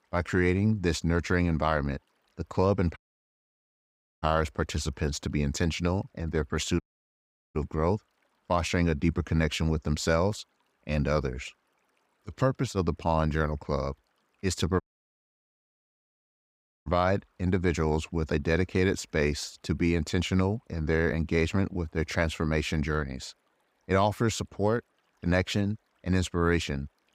By creating this nurturing environment, the club empowers participants to be intentional in their pursuit of growth, fostering a deeper connection with themselves and others. The purpose of the Pond Journal Club is to provide individuals with a dedicated space to be intentional in their engagement with their transformation journeys. It offers support, connection, and inspiration.